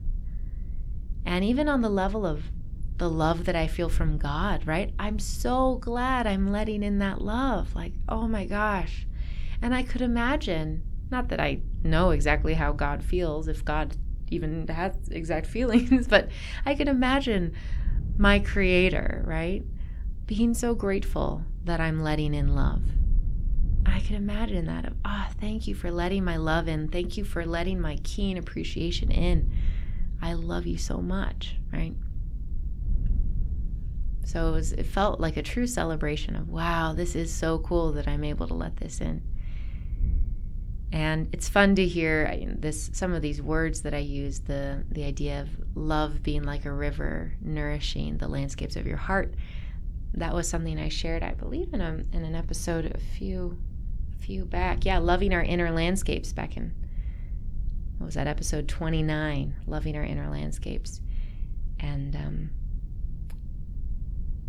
And even on the level of the love that I feel from God, right? I'm so glad I'm letting in that love. Like, oh my gosh. And I could imagine, not that I know exactly how God feels, if God even to have exact feelings, but I could imagine my Creator, right? Being so grateful that I'm letting in love. I can imagine that of ah, thank you for letting my love in. Thank you for letting my keen appreciation in. I love you so much, right? So it, was, it felt like a true celebration of, wow, this is so cool that I'm able to let this in. And it's fun to hear this, some of these words that I use, the, the idea of love being like a river, nourishing the landscapes of your heart. That was something I shared, I believe in, a, in an episode a few, a few back. Yeah. Loving our inner landscapes back in, what was that? Episode 29, loving our inner landscapes. And, um,